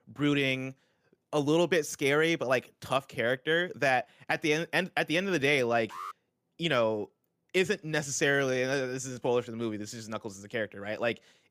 brooding, a little bit scary but like tough character that at the end, end at the end of the day, like, you know, isn't necessarily uh, this is polar for the movie, this is just Knuckles as a character, right? Like